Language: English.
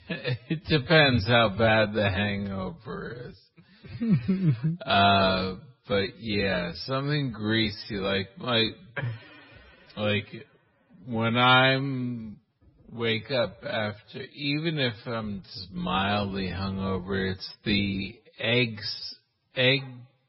it depends how bad the hangover is uh, but yeah something greasy like my like, like when i'm wake up after even if i'm just mildly hungover it's the eggs egg